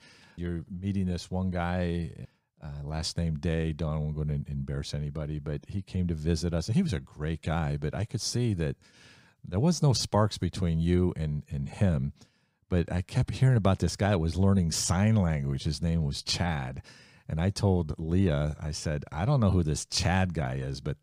you're meeting this one guy uh, last name day don't want to embarrass anybody but he came to visit us and he was a great guy but i could see that there was no sparks between you and, and him but I kept hearing about this guy that was learning sign language. His name was Chad. And I told Leah, I said, I don't know who this Chad guy is, but